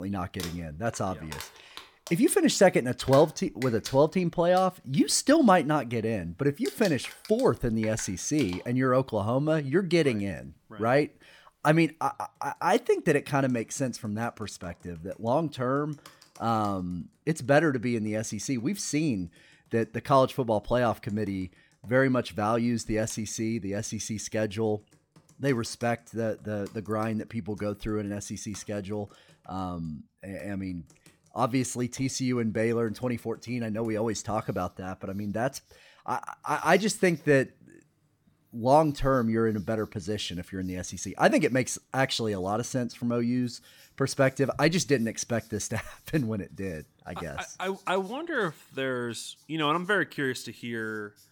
not getting in. That's obvious. Yeah. If you finish second in a twelve te- with a twelve team playoff, you still might not get in. But if you finish fourth in the SEC and you're Oklahoma, you're getting right. in, right. right? I mean, I I think that it kind of makes sense from that perspective that long term, um, it's better to be in the SEC. We've seen. That the college football playoff committee very much values the SEC, the SEC schedule. They respect the the, the grind that people go through in an SEC schedule. Um, I mean, obviously TCU and Baylor in 2014. I know we always talk about that, but I mean that's I, I just think that long term you're in a better position if you're in the SEC. I think it makes actually a lot of sense from OU's. Perspective. I just didn't expect this to happen when it did. I guess. I, I, I wonder if there's, you know, and I'm very curious to hear